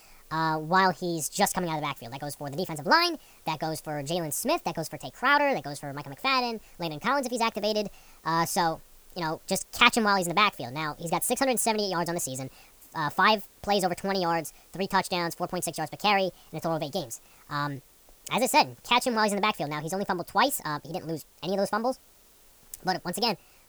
uh while he's just coming out of the backfield. That goes for the defensive line, that goes for Jalen Smith, that goes for Tay Crowder, that goes for Michael McFadden, Landon Collins if he's activated. Uh so you know, just catch him while he's in the backfield. Now he's got six hundred and seventy-eight yards on the season, uh five plays over twenty yards three touchdowns, four point six yards per carry and a total of eight games. Um as I said, catch him while he's in the backfield. Now he's only fumbled twice. Uh he didn't lose any of those fumbles. But once again,